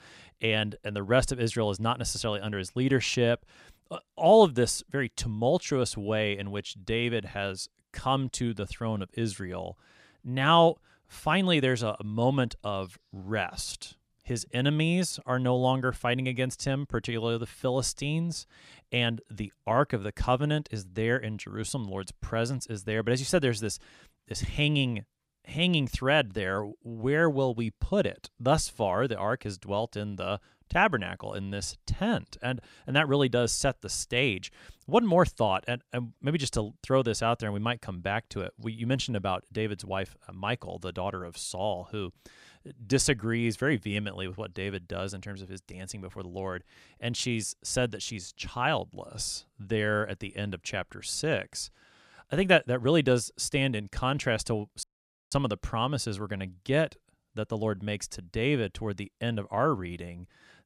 and, and the rest of Israel is not necessarily under his leadership. All of this very tumultuous way in which David has come to the throne of Israel. Now, finally, there's a moment of rest his enemies are no longer fighting against him particularly the philistines and the ark of the covenant is there in jerusalem the lord's presence is there but as you said there's this, this hanging hanging thread there where will we put it thus far the ark has dwelt in the Tabernacle in this tent. And and that really does set the stage. One more thought, and, and maybe just to throw this out there, and we might come back to it. We, you mentioned about David's wife, Michael, the daughter of Saul, who disagrees very vehemently with what David does in terms of his dancing before the Lord. And she's said that she's childless there at the end of chapter six. I think that, that really does stand in contrast to some of the promises we're going to get. That the Lord makes to David toward the end of our reading,